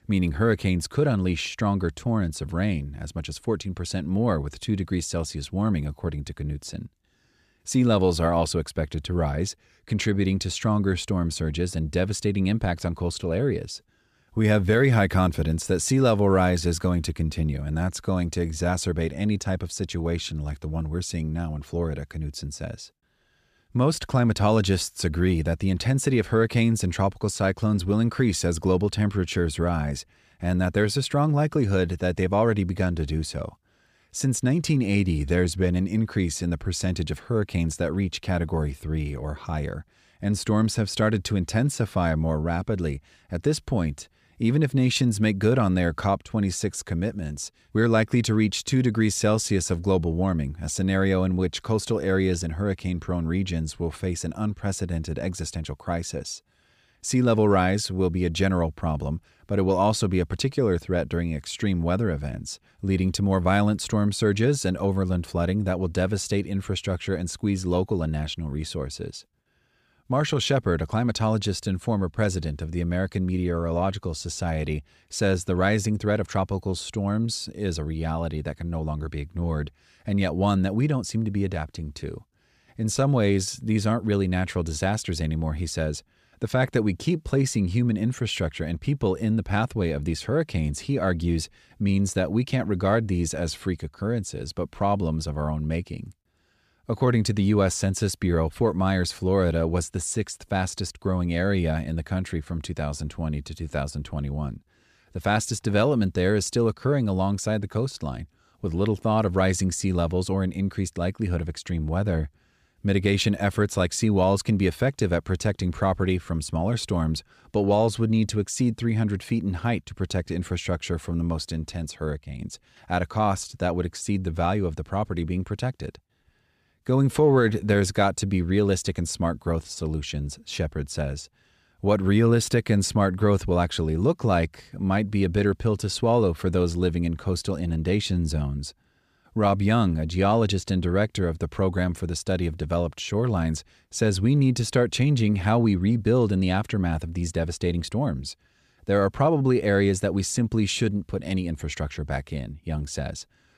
meaning hurricanes could unleash stronger torrents of rain as much as 14% more with 2 degrees Celsius warming according to Knutsen. Sea levels are also expected to rise, contributing to stronger storm surges and devastating impacts on coastal areas. We have very high confidence that sea level rise is going to continue and that's going to exacerbate any type of situation like the one we're seeing now in Florida Knutsen says. Most climatologists agree that the intensity of hurricanes and tropical cyclones will increase as global temperatures rise, and that there's a strong likelihood that they've already begun to do so. Since 1980, there's been an increase in the percentage of hurricanes that reach Category 3 or higher, and storms have started to intensify more rapidly. At this point, even if nations make good on their COP26 commitments, we are likely to reach 2 degrees Celsius of global warming, a scenario in which coastal areas and hurricane prone regions will face an unprecedented existential crisis. Sea level rise will be a general problem, but it will also be a particular threat during extreme weather events, leading to more violent storm surges and overland flooding that will devastate infrastructure and squeeze local and national resources. Marshall Shepard, a climatologist and former president of the American Meteorological Society, says the rising threat of tropical storms is a reality that can no longer be ignored, and yet one that we don't seem to be adapting to. In some ways, these aren't really natural disasters anymore, he says. The fact that we keep placing human infrastructure and people in the pathway of these hurricanes, he argues, means that we can't regard these as freak occurrences, but problems of our own making. According to the U.S. Census Bureau, Fort Myers, Florida was the sixth fastest growing area in the country from 2020 to 2021. The fastest development there is still occurring alongside the coastline, with little thought of rising sea levels or an increased likelihood of extreme weather. Mitigation efforts like sea walls can be effective at protecting property from smaller storms, but walls would need to exceed 300 feet in height to protect infrastructure from the most intense hurricanes, at a cost that would exceed the value of the property being protected. Going forward, there's got to be realistic and smart growth solutions, Shepard says. What realistic and smart growth will actually look like might be a bitter pill to swallow for those living in coastal inundation zones. Rob Young, a geologist and director of the Program for the Study of Developed Shorelines, says we need to start changing how we rebuild in the aftermath of these devastating storms. There are probably areas that we simply shouldn't put any infrastructure back in, Young says.